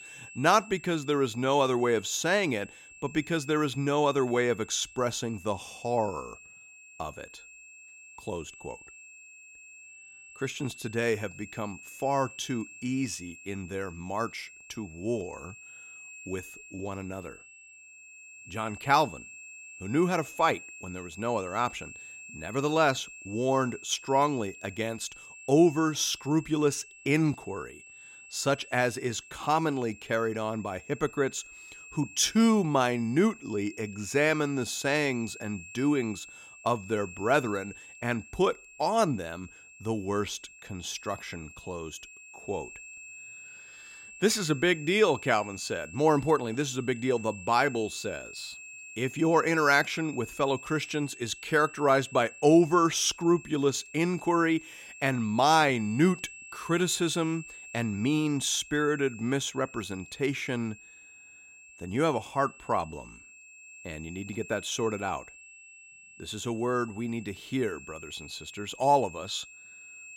not because there is no other way of saying it, but because there is no other way of expressing the horror of it. Closed quote. Christians today have become far too easy in their march to war with one another. John Calvin. Who knew how to fight when there was no other option? Nevertheless, warned strongly against over scrupulous inquiry, such as is commonly carried on by hypocrites, who too minutely examine the sayings and doings of their brethren and put on them the worst construction. Closed. Quote. This is a big deal, Calvin said. More importantly, this is a big deal. The Bible says. If your interaction with fellow Christians is characterized by overscrupulous inquiry and minute criticism and mean spirited misrepresentation, then you have a heart problem and you need to get that sorted out. This is a word we need to hear, brothers and sisters, all of us.